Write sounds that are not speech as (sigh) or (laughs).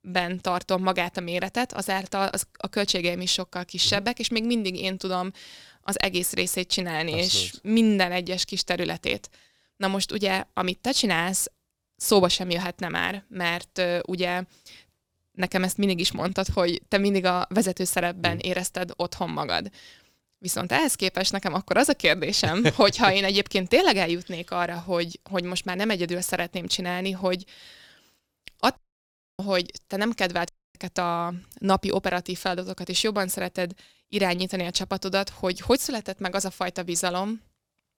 tartom magát a méretet, azáltal az a költségeim is sokkal kisebbek, és még mindig én tudom az egész részét csinálni, Abszult. és minden egyes kis területét. Na most ugye, amit te csinálsz, szóba sem jöhetne már, mert uh, ugye, nekem ezt mindig is mondtad, hogy te mindig a vezetőszerepben mm. érezted otthon magad. Viszont ehhez képest nekem akkor az a kérdésem, (laughs) hogyha én egyébként tényleg eljutnék arra, hogy hogy most már nem egyedül szeretném csinálni, hogy Attól függetlenül, hogy te nem kedvelted ezeket a napi operatív feladatokat, és jobban szereted irányítani a csapatodat, hogy hogy született meg az a fajta bizalom,